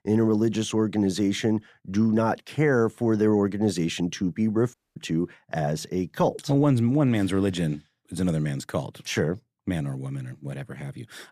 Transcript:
in a religious organization do not care for their organization to be referred to as a cult. Well, one one man's religion is another man's cult. Sure. Man or woman or whatever have you,